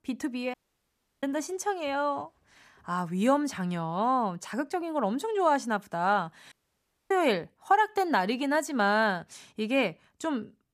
B2B에 된다 신청해요. 아, 위염 장염. 자극적인 걸 엄청 좋아하시나보다. 토요일, 허락된 날이긴 하지만, 이게 좀,